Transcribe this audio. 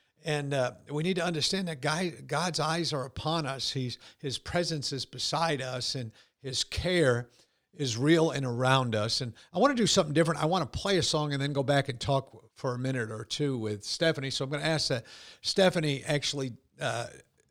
and uh, we need to understand that God God's eyes are upon us. He's his presence is beside us and his care is real and around us. And I want to do something different. I want to play a song and then go back and talk for a minute or two with Stephanie. So I'm going to ask that Stephanie actually uh,